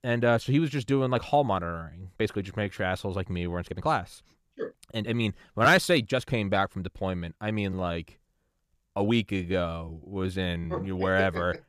and uh, so he was just doing like hall monitoring, basically just make sure assholes like me weren't skipping class. And I mean, when I say just came back from deployment, I mean like a week ago was in you know, wherever,